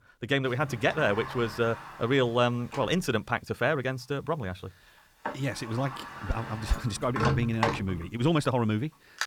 uh, the game that we had to get there which was uh, a real um, well incident packed affair against uh, Bromley actually yes it was like I've, I've described it as like being in an action movie it was almost a horror movie